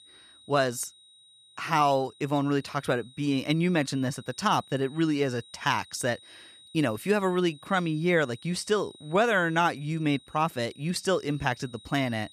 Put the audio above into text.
was how yvonne really talks about it being and you mentioned this at the top that it really is a tax that you know if you have a really crummy year like you still whether or not you made profit you still impacted the planet